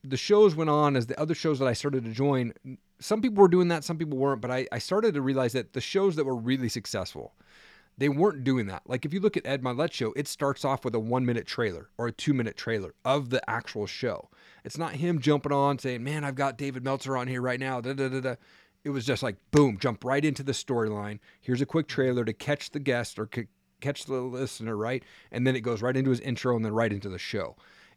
the shows went on, as the other shows that I started to join, some people were doing that, some people weren't, but I, I started to realize that the shows that were really successful they weren't doing that. Like, if you look at Ed Milet's show, it starts off with a one minute trailer or a two minute trailer of the actual show. It's not him jumping on saying, Man, I've got David Meltzer on here right now. It was just like, boom, jump right into the storyline. Here's a quick trailer to catch the guest or catch the listener, right? And then it goes right into his intro and then right into the show.